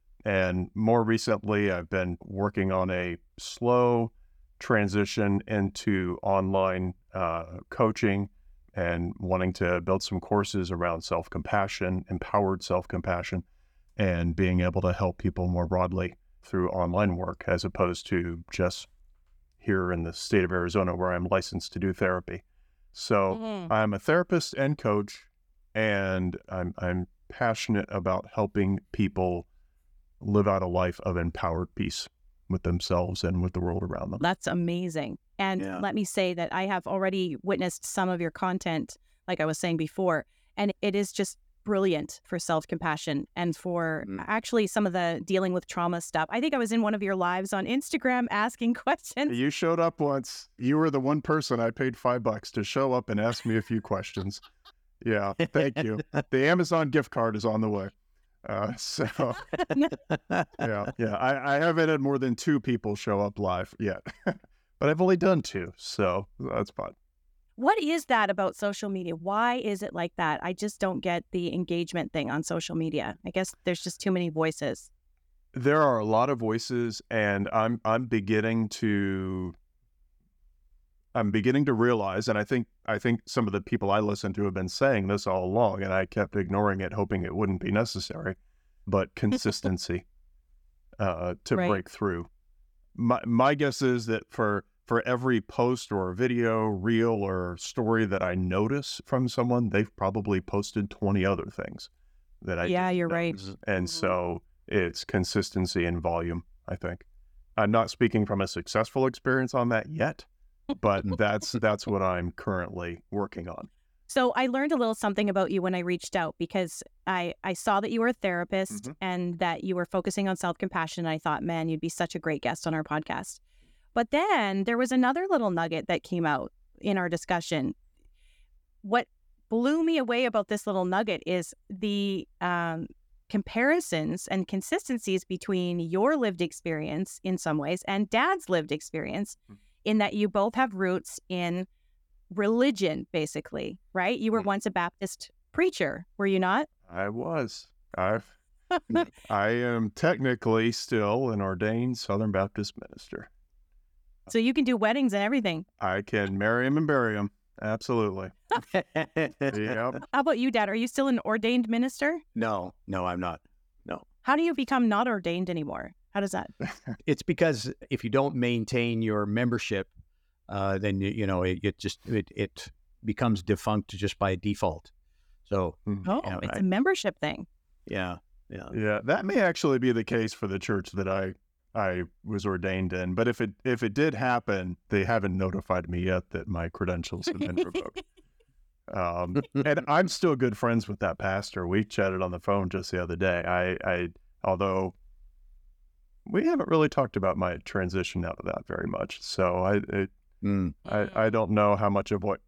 and more recently i've been working on a slow transition into online uh, coaching and wanting to build some courses around self-compassion empowered self-compassion and being able to help people more broadly through online work as opposed to just here in the state of Arizona where I'm licensed to do therapy. So, I am mm-hmm. a therapist and coach and I'm I'm passionate about helping people live out a life of empowered peace with themselves and with the world around them. That's amazing. And yeah. let me say that I have already witnessed some of your content like I was saying before and it is just Brilliant for self compassion and for actually some of the dealing with trauma stuff. I think I was in one of your lives on Instagram asking questions. You showed up once. You were the one person I paid five bucks to show up and ask me a few questions. Yeah, thank you. The Amazon gift card is on the way. Uh, so yeah, yeah. I, I haven't had more than two people show up live yet, but I've only done two, so that's fine. What is that about social media? Why is it like that? I just don't get the engagement thing on social media. I guess there's just too many voices. There are a lot of voices, and i'm I'm beginning to I'm beginning to realize, and I think I think some of the people I listen to have been saying this all along, and I kept ignoring it, hoping it wouldn't be necessary. But consistency uh, to right. break through. My my guess is that for for every post or video, reel or story that i notice from someone, they've probably posted 20 other things that i Yeah, you're know. right. and mm-hmm. so it's consistency and volume, i think. I'm not speaking from a successful experience on that yet, but that's that's what i'm currently working on. So i learned a little something about you when i reached out because i i saw that you were a therapist mm-hmm. and that you were focusing on self-compassion, and i thought man, you'd be such a great guest on our podcast. But then there was another little nugget that came out in our discussion. What blew me away about this little nugget is the um, comparisons and consistencies between your lived experience in some ways and dad's lived experience, in that you both have roots in religion, basically, right? You were once a Baptist preacher, were you not? I was. I've, I am technically still an ordained Southern Baptist minister so you can do weddings and everything i can marry him and bury him absolutely oh. yep. how about you dad are you still an ordained minister no no i'm not no how do you become not ordained anymore how does that it's because if you don't maintain your membership uh then you, you know it, it just it it becomes defunct just by default so oh, yeah, it's I, a membership thing yeah, yeah yeah that may actually be the case for the church that i I was ordained in, but if it if it did happen, they haven't notified me yet that my credentials have been revoked. Um, and I'm still good friends with that pastor. We chatted on the phone just the other day. I, I although we haven't really talked about my transition out of that very much, so I it, mm. I, I don't know how much of what